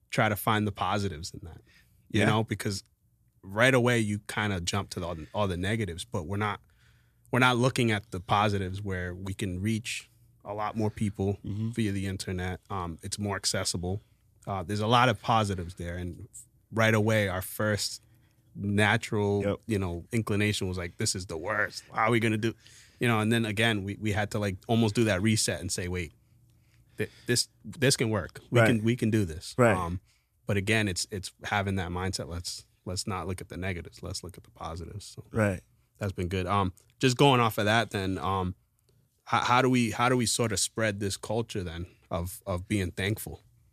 try to find the positives in that you yeah. know because right away you kind of jump to the, all, the, all the negatives but we're not we're not looking at the positives where we can reach a lot more people mm-hmm. via the internet. Um, it's more accessible. Uh, there's a lot of positives there, and right away, our first natural, yep. you know, inclination was like, "This is the worst. How are we gonna do?" You know, and then again, we, we had to like almost do that reset and say, "Wait, th- this this can work. Right. We can we can do this." Right. Um, but again, it's it's having that mindset. Let's let's not look at the negatives. Let's look at the positives. So, right. That's been good. Um, just going off of that, then. Um, how, how do we how do we sort of spread this culture then of of being thankful?